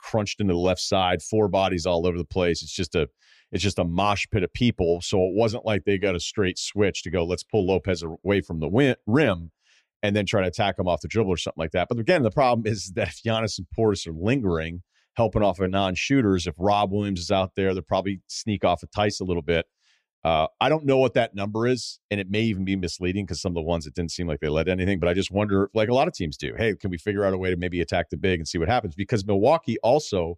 crunched into the left side, four bodies all over the place. It's just a, it's just a mosh pit of people. So it wasn't like they got a straight switch to go. Let's pull Lopez away from the win- rim and then try to attack him off the dribble or something like that. But again, the problem is that if Giannis and Portis are lingering. Helping off of non shooters. If Rob Williams is out there, they'll probably sneak off of Tice a little bit. Uh, I don't know what that number is. And it may even be misleading because some of the ones, it didn't seem like they led anything. But I just wonder, like a lot of teams do hey, can we figure out a way to maybe attack the big and see what happens? Because Milwaukee also